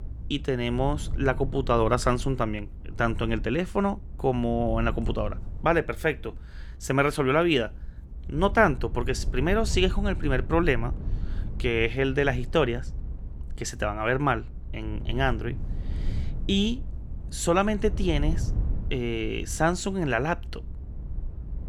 y tenemos la computadora Samsung también. Tanto en el teléfono como en la computadora. Vale, perfecto. Se me resolvió la vida. No tanto, porque primero sigues con el primer problema, que es el de las historias, que se te van a ver mal en, en Android. Y. Solamente tienes eh, Samsung en la laptop.